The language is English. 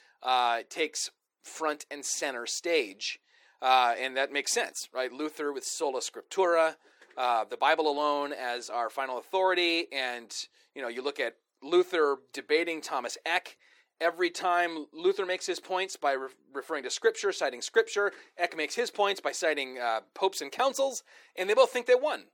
uh, takes front and center stage uh, and that makes sense right luther with sola scriptura uh, the bible alone as our final authority and you know you look at luther debating thomas eck Every time Luther makes his points by re- referring to Scripture, citing Scripture, Eck makes his points by citing uh, popes and councils, and they both think they won.